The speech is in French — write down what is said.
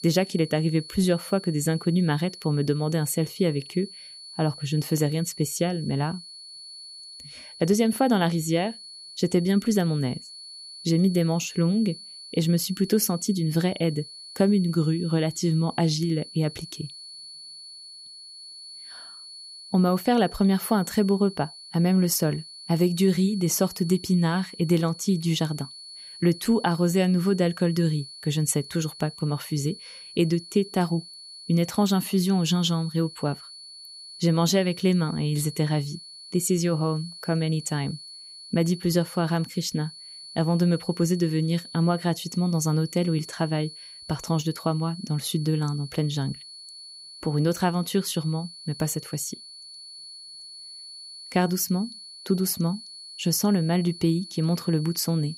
Déjà qu'il est arrivé plusieurs fois que des inconnus m'arrêtent pour me demander un selfie avec eux, alors que je ne faisais rien de spécial, mais là. La deuxième fois dans la rizière, j'étais bien plus à mon aise. J'ai mis des manches longues et je me suis plutôt sentie d'une vraie aide comme une grue relativement agile et appliquée. On m'a offert la première fois un très beau repas, à même le sol, avec du riz, des sortes d'épinards et des lentilles du jardin. Le tout arrosé à nouveau d'alcool de riz, que je ne sais toujours pas comment refuser, et de thé tarou, une étrange infusion au gingembre et au poivre. J'ai mangé avec les mains et ils étaient ravis. « This is your home, come anytime », m'a dit plusieurs fois Ram Krishna, avant de me proposer de venir un mois gratuitement dans un hôtel où il travaille par tranches de trois mois, dans le sud de l'Inde, en pleine jungle. Pour une autre aventure sûrement, mais pas cette fois ci. Car doucement, tout doucement, je sens le mal du pays qui montre le bout de son nez,